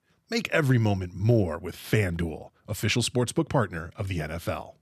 Make every moment more with FanDuel, official sportsbook partner of the NFL.